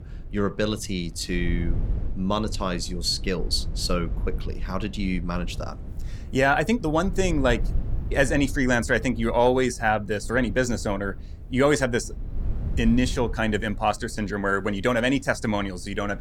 your ability to monetize your skills so quickly? How did you manage that? Yeah, I think the one thing like as any freelancer, I think you always have this or any business owner, you always have this Initial kind of imposter syndrome where, when you don't have any testimonials, you don't